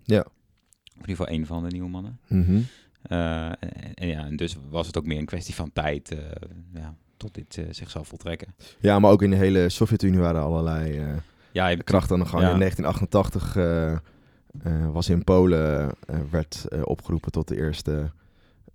Ja. Of in ieder geval één van de nieuwe mannen. Mm-hmm. Uh, en, en ja, en dus was het ook meer een kwestie van tijd, uh, ja tot dit uh, zich zou voltrekken. Ja, maar ook in de hele Sovjet-Unie waren allerlei uh, ja, krachten aan de gang. Ja. In 1988 uh, uh, was in Polen... Uh, werd uh, opgeroepen tot de eerste